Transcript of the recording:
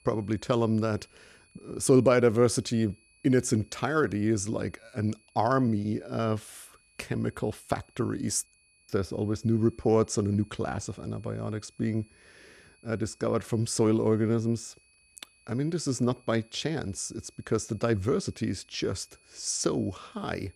probably tell them that soil biodiversity in its entirety is like an army of chemical factories. there's always new reports on a new class of antibiotics being uh, discovered from soil organisms. I mean this is not by chance it's because the diversity is just so high